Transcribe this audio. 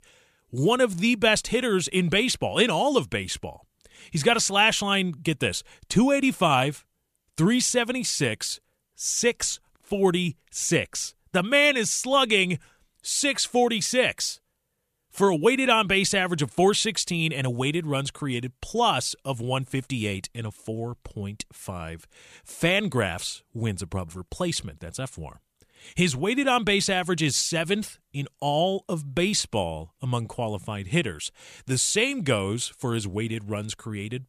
one of the best hitters in baseball, in all of baseball. He's got a slash line. Get this: two eighty five, three seventy six, six forty six. The man is slugging six forty six for a weighted on base average of four sixteen and a weighted runs created plus of one fifty eight in a four point five. FanGraphs wins above replacement. That's F warm. His weighted on base average is seventh in all of baseball among qualified hitters. The same goes for his weighted runs created,